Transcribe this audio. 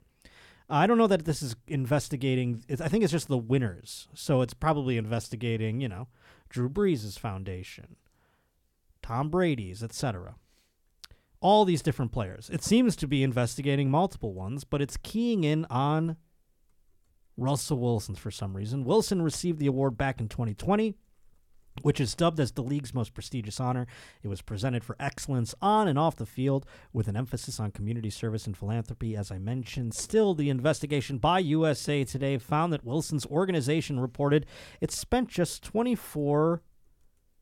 i don't know that this is investigating i think it's just the winners so it's probably investigating you know Drew Brees's foundation Tom Brady's etc all these different players. It seems to be investigating multiple ones, but it's keying in on Russell Wilson for some reason. Wilson received the award back in 2020, which is dubbed as the league's most prestigious honor. It was presented for excellence on and off the field with an emphasis on community service and philanthropy, as I mentioned. Still, the investigation by USA Today found that Wilson's organization reported it spent just 24.